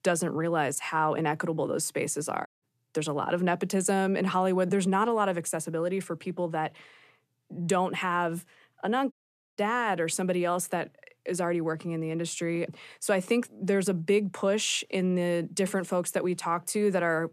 doesn't realize how inequitable those spaces are there's a lot of nepotism in hollywood there's not a lot of accessibility for people that don't have an uncle dad or somebody else that is already working in the industry so i think there's a big push in the different folks that we talk to that are